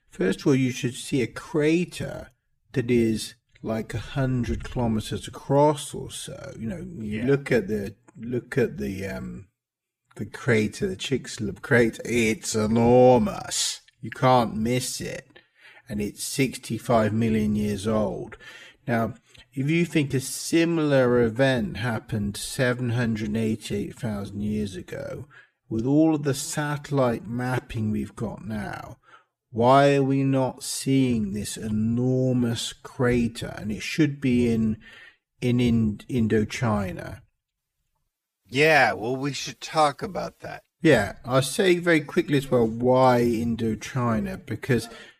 first of all, you should see a crater that is like hundred kilometers across or so. You know, yeah. you look at the look at the um the crater, the Chicxulub crater. It's enormous. You can't miss it, and it's 65 million years old. Now, if you think a similar event happened 788,000 years ago, with all of the satellite mapping we've got now. Why are we not seeing this enormous crater? And it should be in in Ind- Indochina. Yeah. Well, we should talk about that. Yeah. I'll say very quickly as well why Indochina, because